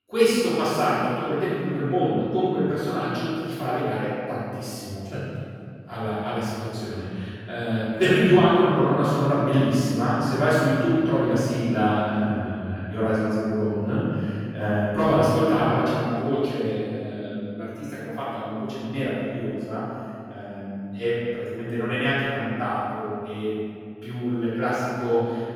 questo passare tutto quel tempo in quel mondo con quel personaggio ti fa legare tantissimo certo. alla, alla situazione. Eh, per di più, anche una colonna sonora bellissima. Se vai su YouTube, trovi la sigla eh, di Horizon Zero Dawn, eh, prova ad ascoltarla. C'è una voce, eh, l'artista che l'ha fatta ha una voce meravigliosa e praticamente non è neanche cantato, è più il classico